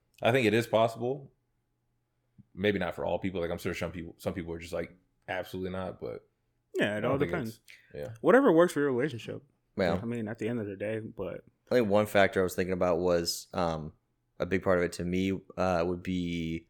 i think it is possible maybe not for all people like i'm sure some people some people are just like absolutely not but yeah it I all depends yeah whatever works for your relationship well yeah. i mean at the end of the day but i think one factor i was thinking about was um a big part of it to me uh would be